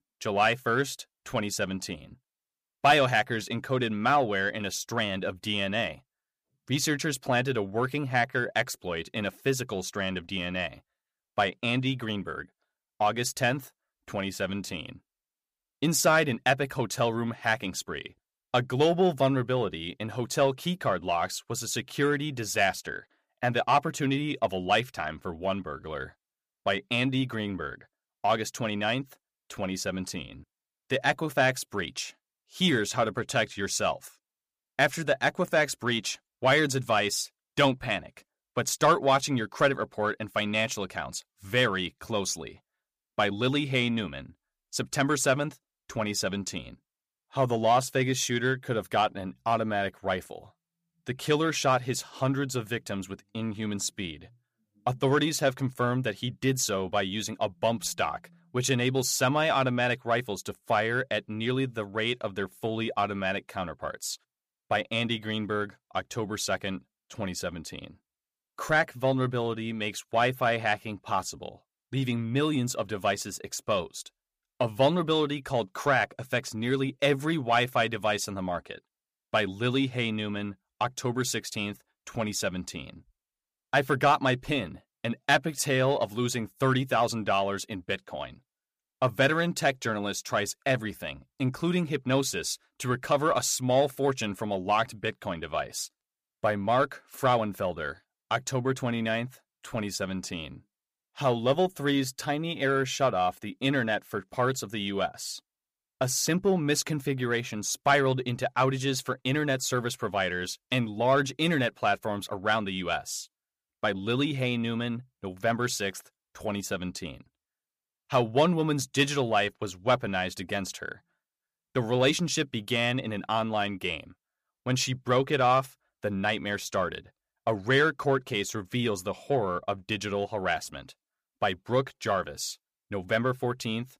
July 1, 2017. Biohackers encoded malware in a strand of DNA. Researchers planted a working hacker exploit in a physical strand of DNA. By Andy Greenberg. August 10, 2017. Inside an epic hotel room hacking spree. A global vulnerability in hotel keycard locks was a security disaster and the opportunity of a lifetime for one burglar. By Andy Greenberg, August 29, 2017. The Equifax Breach Here's how to protect yourself. After the Equifax breach, Wired's advice don't panic, but start watching your credit report and financial accounts very closely. By Lily Hay Newman, September 7, 2017. How the Las Vegas shooter could have gotten an automatic rifle. The killer shot his hundreds of victims with inhuman speed. Authorities have confirmed that he did so by using a bump stock, which enables semi automatic rifles to fire at nearly the rate of their fully automatic counterparts. By Andy Greenberg, October 2, 2017. Crack vulnerability makes Wi Fi hacking possible, leaving millions of devices exposed. A vulnerability called Crack affects nearly every Wi Fi device on the market. By Lily Hay Newman, October 16, 2017. I Forgot My Pin, an epic tale of losing $30,000 in Bitcoin. A veteran tech journalist tries everything, including hypnosis, to recover a small fortune from a locked Bitcoin device. By Mark Frauenfelder, October 29, 2017. How Level 3's Tiny Error Shut Off the Internet for Parts of the U.S. A Simple Misconfiguration Spiraled into Outages for Internet Service Providers and Large Internet Platforms Around the U.S. By Lily Hay Newman, November 6, 2017. How One Woman's Digital Life was Weaponized Against Her. The relationship began in an online game. When she broke it off, the nightmare started. A rare court case reveals the horror of digital harassment by Brooke Jarvis, November 14th,